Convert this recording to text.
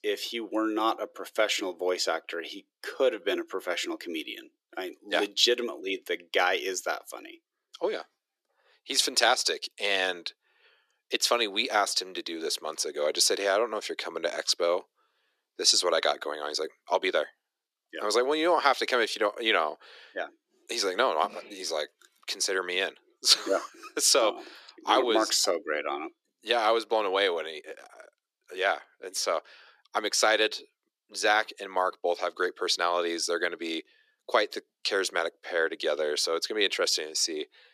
if he were not a professional voice actor he could have been a professional comedian right? yeah. legitimately the guy is that funny oh yeah he's fantastic and it's funny we asked him to do this months ago i just said hey i don't know if you're coming to expo this is what i got going on he's like i'll be there yeah. i was like well you don't have to come if you don't you know yeah he's like no no I'm, he's like consider me in so, yeah. so you know, i was Mark's so great on it yeah i was blown away when he uh, yeah, and so I'm excited. Zach and Mark both have great personalities; they're going to be quite the charismatic pair together. So it's going to be interesting to see